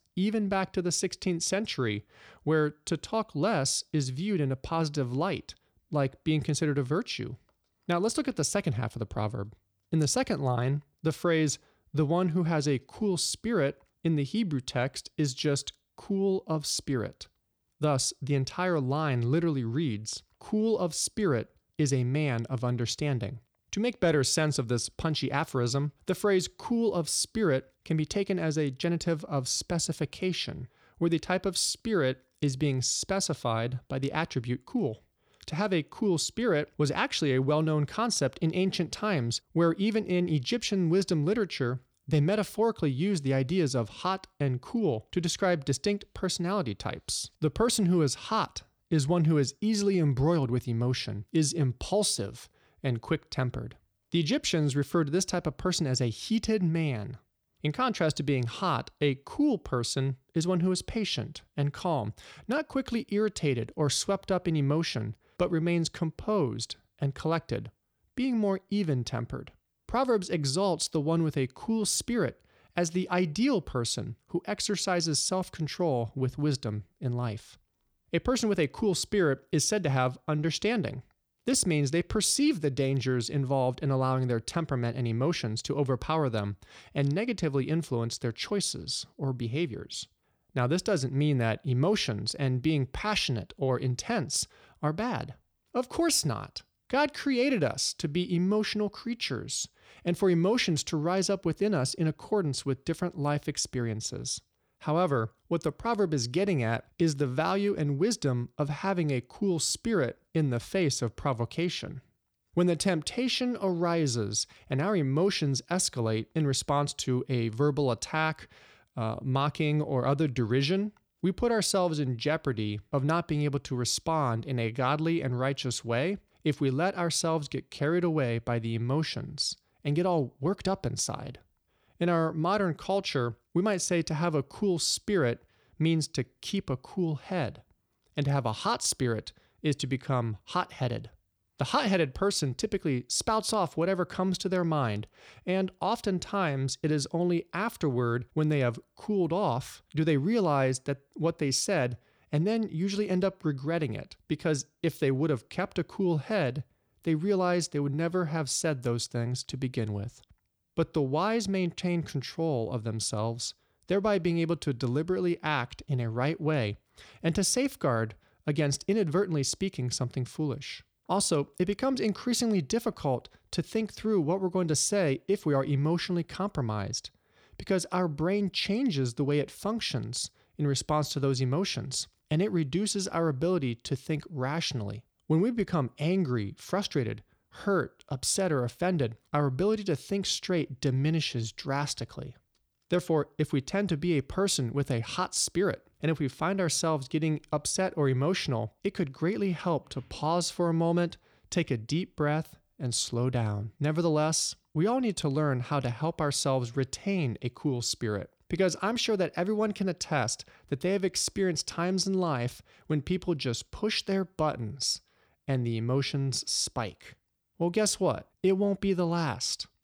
even back to the 16th century, where to talk less is viewed in a positive light, like being considered a virtue. Now let's look at the second half of the proverb. In the second line, the phrase, the one who has a cool spirit in the Hebrew text is just cool of spirit. Thus, the entire line literally reads, cool of spirit is a man of understanding. To make better sense of this punchy aphorism, the phrase cool of spirit can be taken as a genitive of specification, where the type of spirit is being specified by the attribute cool. To have a cool spirit was actually a well known concept in ancient times, where even in Egyptian wisdom literature, they metaphorically used the ideas of hot and cool to describe distinct personality types. The person who is hot is one who is easily embroiled with emotion, is impulsive. And quick tempered. The Egyptians refer to this type of person as a heated man. In contrast to being hot, a cool person is one who is patient and calm, not quickly irritated or swept up in emotion, but remains composed and collected, being more even tempered. Proverbs exalts the one with a cool spirit as the ideal person who exercises self control with wisdom in life. A person with a cool spirit is said to have understanding. This means they perceive the dangers involved in allowing their temperament and emotions to overpower them and negatively influence their choices or behaviors. Now, this doesn't mean that emotions and being passionate or intense are bad. Of course not. God created us to be emotional creatures and for emotions to rise up within us in accordance with different life experiences. However, what the proverb is getting at is the value and wisdom of having a cool spirit in the face of provocation. When the temptation arises and our emotions escalate in response to a verbal attack, uh, mocking, or other derision, we put ourselves in jeopardy of not being able to respond in a godly and righteous way if we let ourselves get carried away by the emotions and get all worked up inside. In our modern culture, we might say to have a cool spirit means to keep a cool head, and to have a hot spirit is to become hot headed. The hot headed person typically spouts off whatever comes to their mind, and oftentimes it is only afterward when they have cooled off do they realize that what they said and then usually end up regretting it, because if they would have kept a cool head, they realize they would never have said those things to begin with. But the wise maintain control of themselves, thereby being able to deliberately act in a right way and to safeguard against inadvertently speaking something foolish. Also, it becomes increasingly difficult to think through what we're going to say if we are emotionally compromised, because our brain changes the way it functions in response to those emotions and it reduces our ability to think rationally. When we become angry, frustrated, Hurt, upset, or offended, our ability to think straight diminishes drastically. Therefore, if we tend to be a person with a hot spirit, and if we find ourselves getting upset or emotional, it could greatly help to pause for a moment, take a deep breath, and slow down. Nevertheless, we all need to learn how to help ourselves retain a cool spirit. Because I'm sure that everyone can attest that they have experienced times in life when people just push their buttons and the emotions spike. Well, guess what? It won't be the last.